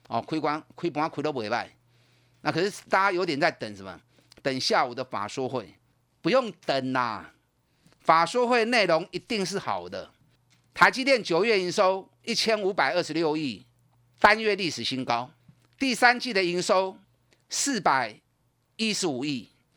哦，亏光亏不完亏到尾巴。那可是大家有点在等什么？等下午的法说会。不用等啦，法说会内容一定是好的。台积电九月营收一千五百二十六亿，单月历史新高。第三季的营收四百一十五亿，